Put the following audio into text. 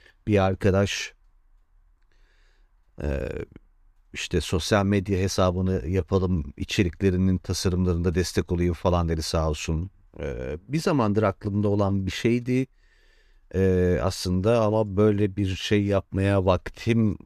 bir arkadaş işte sosyal medya hesabını yapalım, içeriklerinin tasarımlarında destek olayım falan dedi sağ olsun. Bir zamandır aklımda olan bir şeydi. Ee, aslında ama böyle bir şey yapmaya vaktim